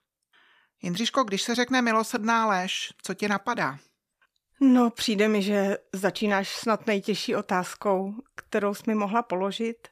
Jindřiško, když se řekne milosrdná lež, co tě napadá? No přijde mi, že začínáš snad nejtěžší otázkou, kterou jsi mi mohla položit